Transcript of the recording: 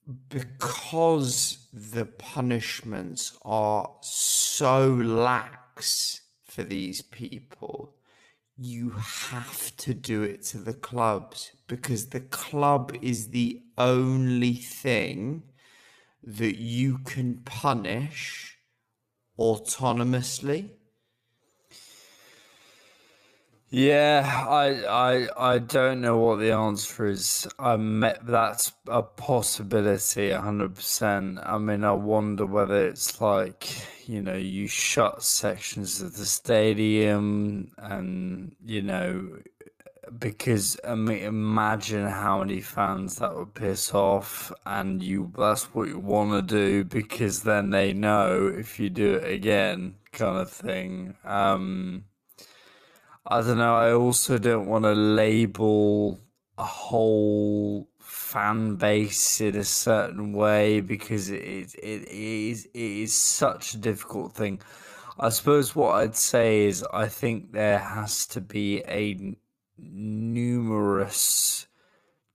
because the punishments are so lax for these people you have to do it to the clubs because the club is the only thing that you can punish autonomously. Yeah, I, I, I don't know what the answer is. I me- that's a possibility, hundred percent. I mean, I wonder whether it's like you know you shut sections of the stadium and you know because I mean imagine how many fans that would piss off, and you that's what you want to do because then they know if you do it again, kind of thing. um I don't know. I also don't want to label a whole fan base in a certain way because it, it, it, is, it is such a difficult thing. I suppose what I'd say is I think there has to be a n- numerous